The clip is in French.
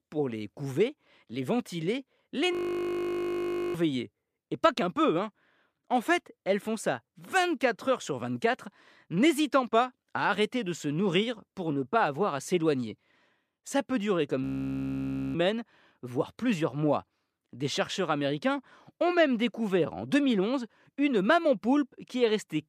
pour les couver, les ventiler, les surveiller. Et pas qu'un peu, hein! En fait, elles font ça 24 heures sur 24, n'hésitant pas à arrêter de se nourrir pour ne pas avoir à s'éloigner. Ça peut durer comme semaines, voire plusieurs mois. Des chercheurs américains ont même découvert en 2011 une maman poulpe qui est restée